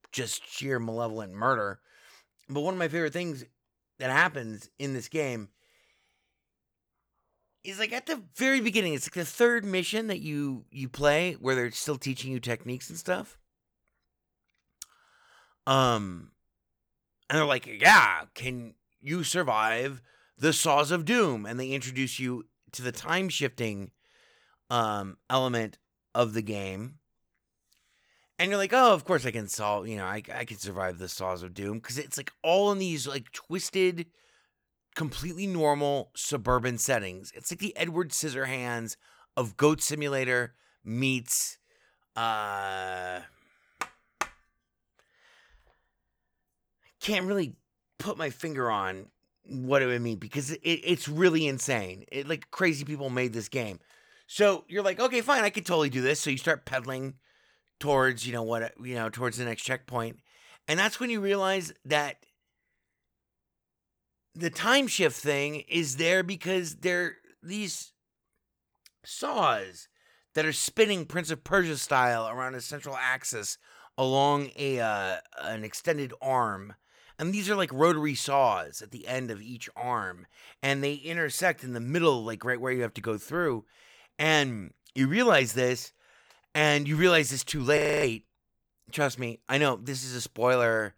just sheer malevolent murder but one of my favorite things that happens in this game is like at the very beginning it's like the third mission that you you play where they're still teaching you techniques and stuff um and they're like yeah can you survive the saws of doom and they introduce you to the time shifting um, element of the game and you're like oh of course i can solve you know i i can survive the saws of doom cuz it's like all in these like twisted completely normal suburban settings it's like the edward scissorhands of goat simulator meets uh can't really put my finger on what it would mean because it, it's really insane. It, like crazy people made this game. So you're like, okay, fine, I could totally do this so you start pedaling towards you know what you know towards the next checkpoint. And that's when you realize that the time shift thing is there because they're these saws that are spinning Prince of Persia style around a central axis along a uh, an extended arm and these are like rotary saws at the end of each arm and they intersect in the middle like right where you have to go through and you realize this and you realize it's too late trust me i know this is a spoiler